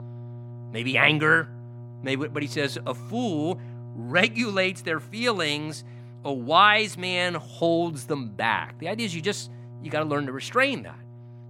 Maybe anger, Maybe, but he says, a fool regulates their feelings, a wise man holds them back. The idea is you just, you got to learn to restrain that.